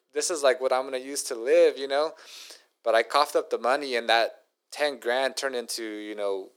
this is like what I'm going to use to live, you know, but I coughed up the money and that 10 grand turned into, you know,